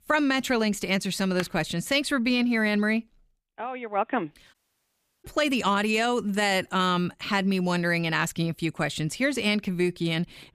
from metrolinx to answer some of those questions thanks for being here anne marie oh you're welcome to play the audio that um, had me wondering and asking a few questions here's anne kavukian